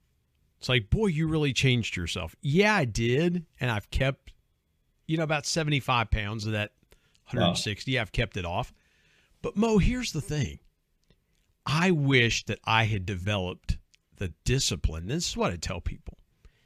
it's like boy you really changed yourself yeah i did and i've kept you know about 75 pounds of that 160 wow. i've kept it off but mo here's the thing i wish that i had developed the discipline this is what i tell people